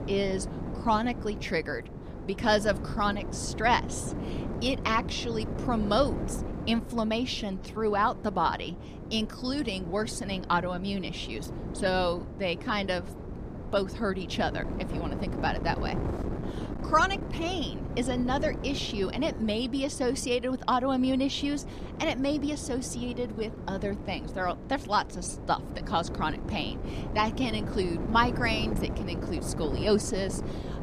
is chronically triggered. Because of chronic stress, it actually promotes inflammation throughout the body, including worsening autoimmune issues. So they kind of both hurt each other, if you want to think about it that way. Chronic pain is another issue, and it may be associated with autoimmune issues, and it may be associated with other things. There are, there's lots of stuff that cause chronic pain. That can include migraines. It can include scoliosis. You